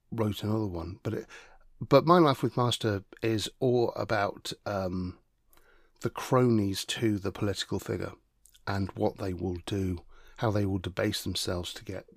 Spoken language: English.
Wrote another one, but it. But my life with master is all about um, the cronies to the political figure, and what they will do, how they will debase themselves to get